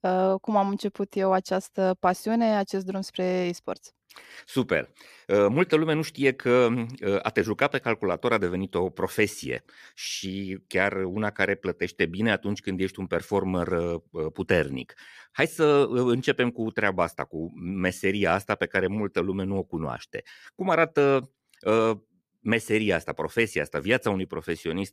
cum am început eu această pasiune, acest drum spre eSports. Super! Multă lume nu știe că a te juca pe calculator a devenit o profesie și chiar una care plătește bine atunci când ești un performer puternic. Hai să începem cu treaba asta, cu meseria asta pe care multă lume nu o cunoaște. Cum arată? Meseria asta, profesia asta, viața unui